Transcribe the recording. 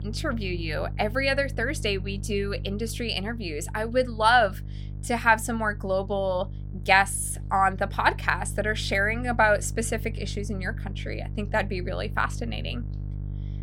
interview you. Every other Thursday, we do industry interviews. I would love. To have some more global guests on the podcast that are sharing about specific issues in your country. I think that'd be really fascinating.